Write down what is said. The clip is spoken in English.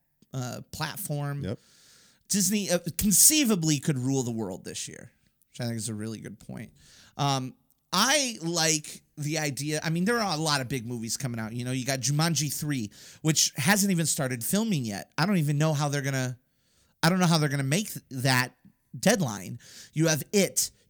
uh, platform yep disney uh, conceivably could rule the world this year which i think is a really good point um i like the idea i mean there are a lot of big movies coming out you know you got jumanji 3 which hasn't even started filming yet i don't even know how they're gonna i don't know how they're gonna make th- that deadline you have it